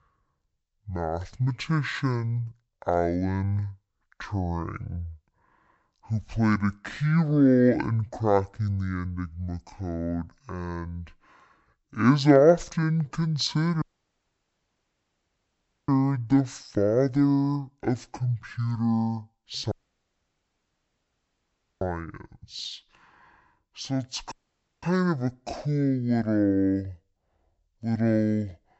mathematician Alan. Turing, who played a key role in cracking the Enigma code and is often considered the father of computer science. So it's kind of a cool little little